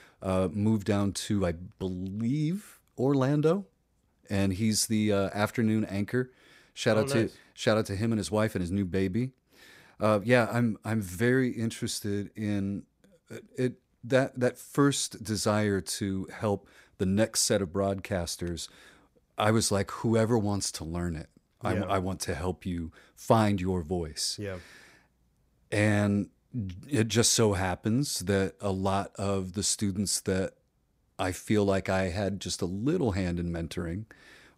moved down to, I believe, Orlando, and he's the uh, afternoon anchor. Shout oh, out to nice. shout out to him and his wife and his new baby. Uh, yeah, I'm. I'm very interested in it. That that first desire to help the next set of broadcasters. I was like, whoever wants to learn it, yeah. I want to help you find your voice. Yeah, and it just so happens that a lot of the students that. I feel like I had just a little hand in mentoring